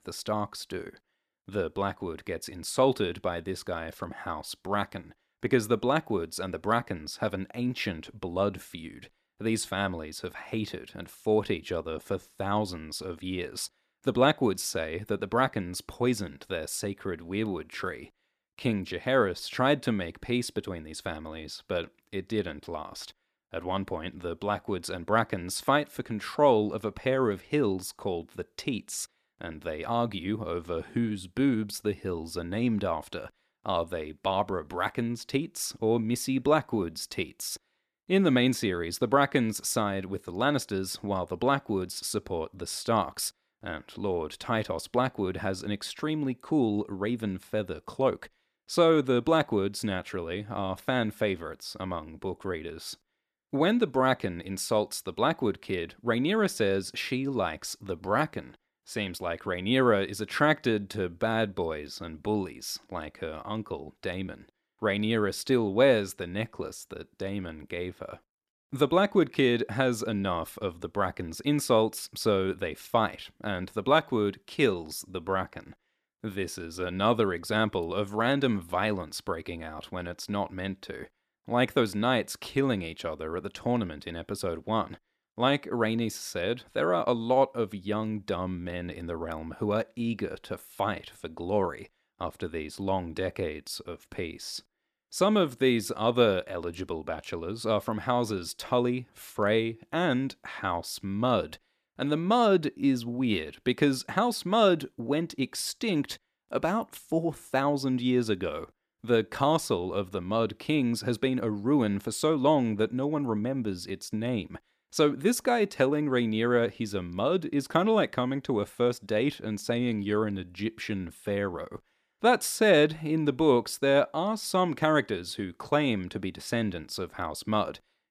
the Starks do. The Blackwood gets insulted by this guy from House Bracken because the Blackwoods and the Brackens have an ancient blood feud. These families have hated and fought each other for thousands of years. The Blackwoods say that the Brackens poisoned their sacred weirwood tree. King Jaehaerys tried to make peace between these families, but it didn't last at one point the blackwoods and brackens fight for control of a pair of hills called the teats, and they argue over whose boobs the hills are named after. are they barbara bracken's teats or missy blackwood's teats? in the main series, the brackens side with the lannisters while the blackwoods support the starks, and lord titus blackwood has an extremely cool raven feather cloak. so the blackwoods, naturally, are fan favourites among book readers. When the Bracken insults the Blackwood kid, Rhaenyra says she likes the Bracken. Seems like Rhaenyra is attracted to bad boys and bullies, like her uncle, Damon. Rhaenyra still wears the necklace that Damon gave her. The Blackwood kid has enough of the Bracken's insults, so they fight, and the Blackwood kills the Bracken. This is another example of random violence breaking out when it's not meant to. Like those knights killing each other at the tournament in episode 1. Like Rainis said, there are a lot of young dumb men in the realm who are eager to fight for glory after these long decades of peace. Some of these other eligible bachelors are from houses Tully, Frey, and House Mud. And the mud is weird because House Mud went extinct about 4,000 years ago. The Castle of the Mud Kings has been a ruin for so long that no one remembers its name. So, this guy telling Rhaenyra he's a mud is kind of like coming to a first date and saying you're an Egyptian pharaoh. That said, in the books, there are some characters who claim to be descendants of House Mud,